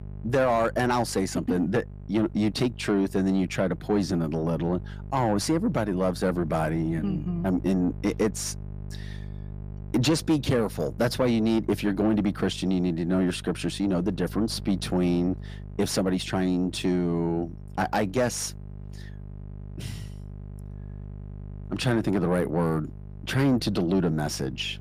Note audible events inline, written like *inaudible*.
there are and i'll say something *laughs* that you know, you take truth and then you try to poison it a little oh see everybody loves everybody and mm-hmm. and, and it's just be careful that's why you need if you're going to be Christian you need to know your scriptures so you know the difference between if somebody's trying to I, I guess I'm trying to think of the right word trying to dilute a message